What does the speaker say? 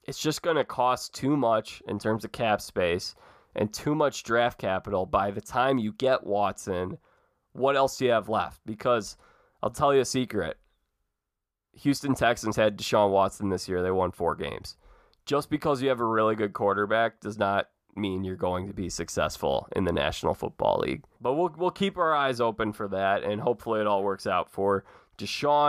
it's just going to cost too much in terms of cap space and too much draft capital by the time you get Watson, what else do you have left? Because I'll tell you a secret. Houston Texans had Deshaun Watson this year. They won four games. Just because you have a really good quarterback does not mean you're going to be successful in the National Football League. But we'll we'll keep our eyes open for that and hopefully it all works out for